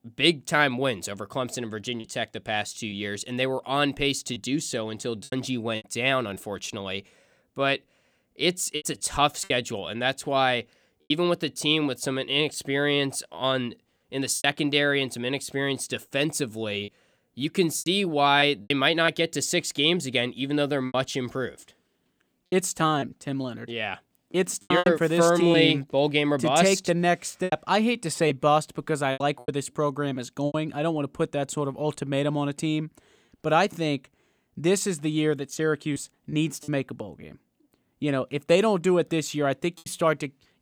big time wins over Clemson and Virginia Tech the past two years, and they were on pace to do so until Dungy went down, unfortunately. But it's it's a tough schedule, and that's why. Even with a team with some inexperience on in the secondary and some inexperience defensively, you can see why they might not get to six games again, even though they're much improved. It's time, Tim Leonard. Yeah, it's time You're for this team bowl to bust. take the next step. I hate to say "bust" because I like where this program is going. I don't want to put that sort of ultimatum on a team, but I think this is the year that Syracuse needs to make a bowl game. You know, if they don't do it this year, I think you start to